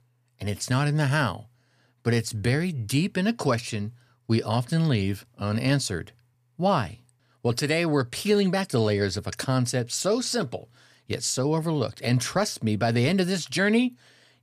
and it's not in the how, but it's buried deep in a question we often leave unanswered. Why? Well, today we're peeling back the layers of a concept so simple, yet so overlooked. And trust me, by the end of this journey,